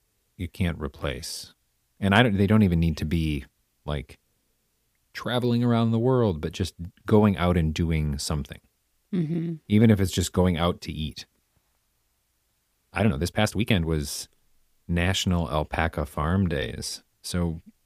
you can't replace. And I don't. They don't even need to be like traveling around the world, but just going out and doing something. Mm-hmm. Even if it's just going out to eat. I don't know. This past weekend was National Alpaca Farm Days. So